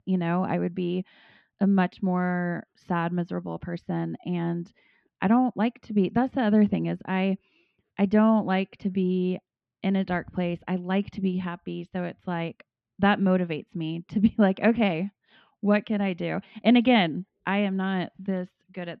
you know, I would be a much more sad, miserable person and I don't like to be that's the other thing is I I don't like to be in a dark place. I like to be happy, so it's like that motivates me to be like, okay, what can I do? And again, I am not this good at